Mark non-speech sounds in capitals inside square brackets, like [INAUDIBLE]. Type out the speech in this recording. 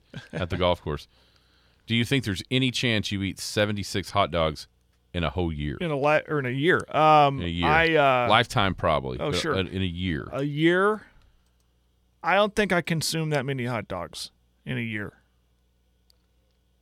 at the [LAUGHS] golf course. Do you think there's any chance you eat seventy six hot dogs in a whole year? In a li- or in a year. Um in a year. I, uh, Lifetime probably. Oh but sure. In a year. A year? I don't think I consume that many hot dogs in a year.